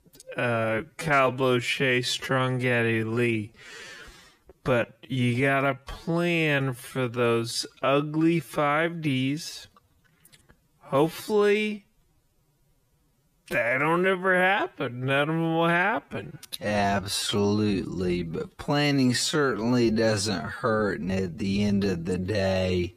Kyle Boucher, Strong Daddy Lee. But you got to plan for those ugly five Ds. Hopefully. That don't ever happen. none of them will happen. Absolutely, but planning certainly doesn't hurt. And at the end of the day,